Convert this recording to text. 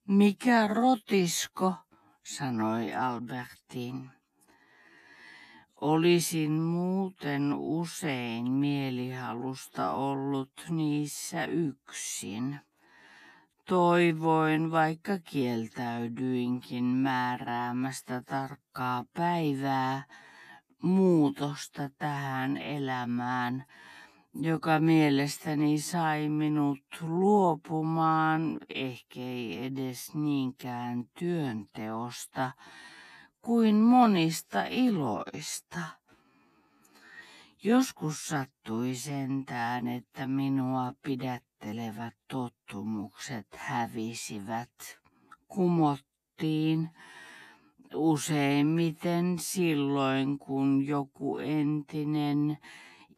Mikä rotisko, sanoi Albertin. Olisin muuten usein mielihalusta ollut niissä yksin. Toivoin, vaikka kieltäydyinkin määräämästä tarkkaa päivää, muutosta tähän elämään, joka mielestäni sai minut luopumaan ehkä ei edes niinkään työnteosta, kuin monista iloista. Joskus sattui sentään, että minua pidättelevät tottumukset hävisivät, kumottiin. Useimmiten silloin, kun joku entinen